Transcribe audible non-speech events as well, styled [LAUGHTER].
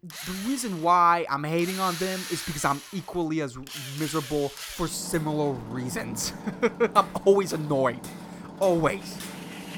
the reason why i'm hating on them is because i'm equally as miserable for similar reasons. [LAUGHS] I'm always annoyed. Always